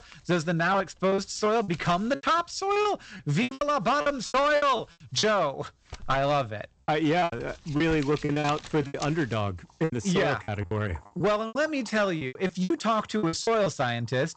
does the now exposed soil become the topsoil viva la bottom soil joe I love it. Uh, yeah, really looking out for the underdog in the soil yeah. category. Well, and let me tell you, if you talk to a soil